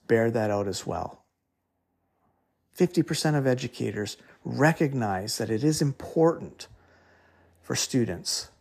bear that out as well 50% of educators recognize that it is important for students